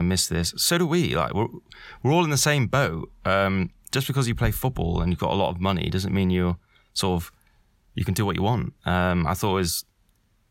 i miss this so do we like we're, we're all in the same boat um, just because you play football and you've got a lot of money doesn't mean you sort of you can do what you want um, i thought it was